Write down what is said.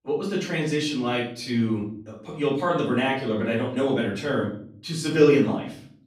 what was the transition like to uh, you'll pardon the vernacular but I don't know a better term to civilian life?